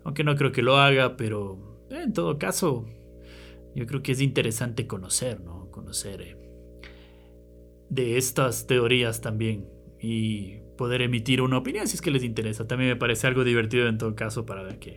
Aunque no creo que lo haga, pero en todo caso, yo creo que es interesante conocer, ¿no? Conocer eh, de estas teorías también. Y poder emitir una opinión si es que les interesa. También me parece algo divertido en todo caso para ver que